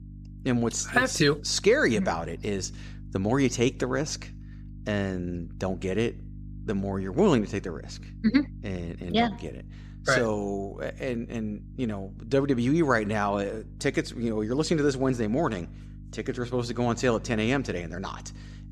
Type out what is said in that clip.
and what's that's scary about it is the more you take the risk and don't get it the more you're willing to take the risk mm-hmm. and, and yeah. don't get it. Right. So and and you know, WWE right now, uh, tickets, you know, you're listening to this Wednesday morning. Tickets are supposed to go on sale at 10 a.m. today, and they're not.